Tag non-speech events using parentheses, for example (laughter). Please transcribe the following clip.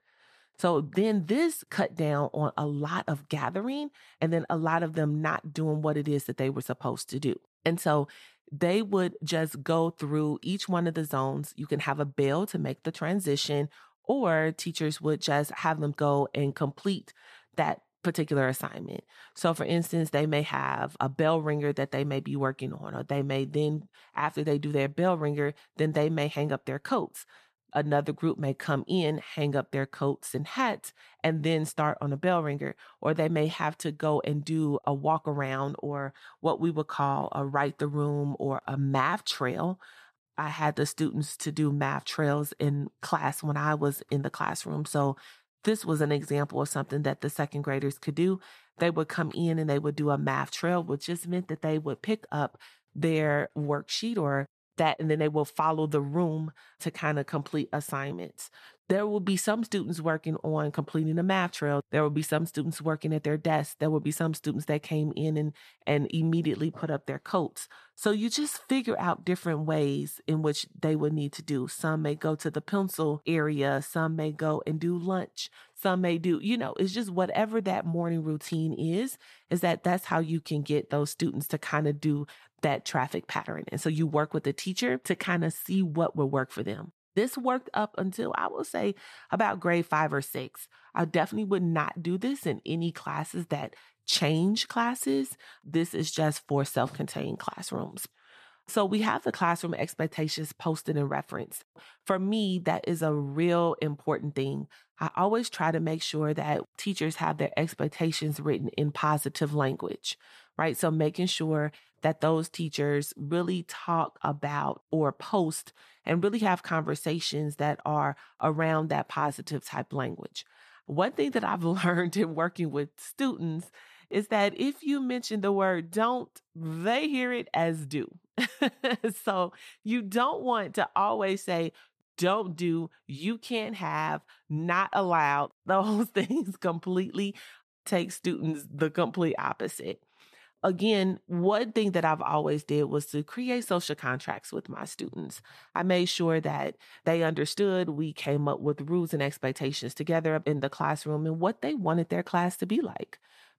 So then this cut down on a lot of gathering and then a lot of them not doing what it is that they were supposed to do. And so they would just go through each one of the zones. You can have a bell to make the transition, or teachers would just have them go and complete that. Particular assignment. So, for instance, they may have a bell ringer that they may be working on, or they may then, after they do their bell ringer, then they may hang up their coats. Another group may come in, hang up their coats and hats, and then start on a bell ringer, or they may have to go and do a walk around or what we would call a write the room or a math trail. I had the students to do math trails in class when I was in the classroom. So, this was an example of something that the second graders could do. They would come in and they would do a math trail, which just meant that they would pick up their worksheet or that, and then they will follow the room to kind of complete assignments there will be some students working on completing a math trail there will be some students working at their desk there will be some students that came in and, and immediately put up their coats so you just figure out different ways in which they would need to do some may go to the pencil area some may go and do lunch some may do you know it's just whatever that morning routine is is that that's how you can get those students to kind of do that traffic pattern and so you work with the teacher to kind of see what will work for them this worked up until I will say about grade five or six. I definitely would not do this in any classes that change classes. This is just for self contained classrooms. So we have the classroom expectations posted and referenced. For me, that is a real important thing. I always try to make sure that teachers have their expectations written in positive language, right? So making sure. That those teachers really talk about or post and really have conversations that are around that positive type language. One thing that I've learned in working with students is that if you mention the word don't, they hear it as do. (laughs) so you don't want to always say don't do, you can't have, not allowed. Those things completely take students the complete opposite. Again, one thing that I've always did was to create social contracts with my students. I made sure that they understood we came up with rules and expectations together in the classroom and what they wanted their class to be like.